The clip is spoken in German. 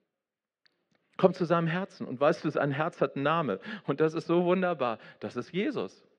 Komm zu seinem Herzen und weißt du, sein Herz hat einen Namen. Und das ist so wunderbar. Das ist Jesus.